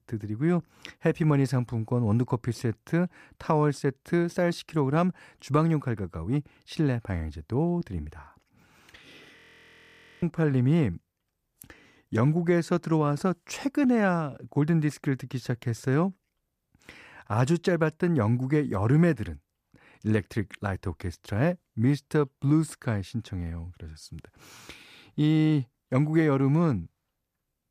드리고요. 해피머니 상품권, 원두 커피 세트, 타월 세트, 쌀 10kg, 주방용 칼가위, 실내 방향제도 드립니다. 5008님이 영국에서 들어와서 최근에야 골든 디스크를 듣기 시작했어요. 아주 짧았던 영국의 여름에 들은 일렉트릭 라이트 오케스트라의 미스터 블루 스카이 신청해요. 그러셨습니다. 이 영국의 여름은